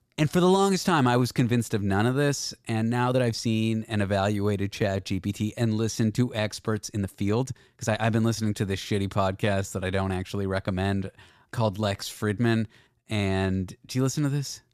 and for the longest time i was convinced of none of this and now that i've seen and evaluated chatgpt and listened to experts in the field because i've been listening to this shitty podcast that i don't actually recommend called lex friedman and do you listen to this